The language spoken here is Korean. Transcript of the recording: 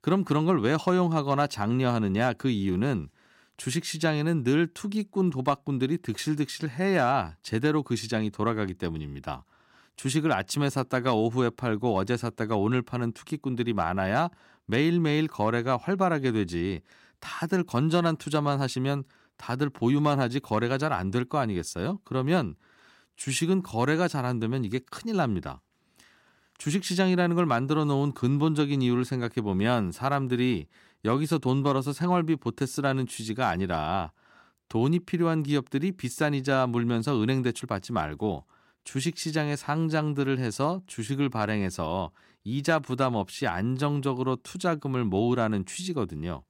그럼 그런 걸왜 허용하거나 장려하느냐? 그 이유는 주식 시장에는 늘 투기꾼 도박꾼들이 득실득실해야 제대로 그 시장이 돌아가기 때문입니다. 주식을 아침에 샀다가 오후에 팔고 어제 샀다가 오늘 파는 투기꾼들이 많아야 매일매일 거래가 활발하게 되지 다들 건전한 투자만 하시면 다들 보유만 하지 거래가 잘안될거 아니겠어요? 그러면 주식은 거래가 잘안 되면 이게 큰일 납니다. 주식시장이라는 걸 만들어 놓은 근본적인 이유를 생각해 보면 사람들이 여기서 돈 벌어서 생활비 보태쓰라는 취지가 아니라 돈이 필요한 기업들이 비싼 이자 물면서 은행대출 받지 말고 주식시장에 상장들을 해서 주식을 발행해서 이자 부담 없이 안정적으로 투자금을 모으라는 취지거든요.